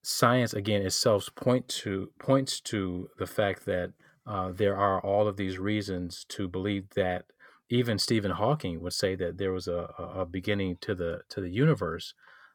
Science again itself points to points to the fact that uh, there are all of these reasons to believe that even Stephen Hawking would say that there was a, a beginning to the to the universe,